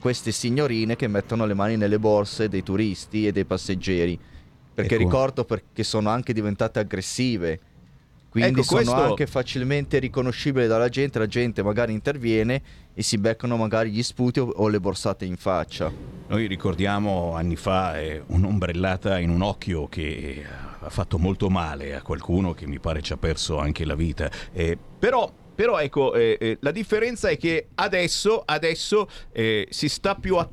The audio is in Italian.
queste signorine che mettono le mani nelle borse dei turisti e dei passeggeri perché ricordo che sono anche diventate aggressive quindi ecco, sono questo... anche facilmente riconoscibili dalla gente, la gente magari interviene e si beccano magari gli sputi o le borsate in faccia noi ricordiamo anni fa eh, un'ombrellata in un occhio che ha fatto molto male a qualcuno che mi pare ci ha perso anche la vita. Eh, però, però ecco, eh, eh, la differenza è che adesso, adesso eh, si sta più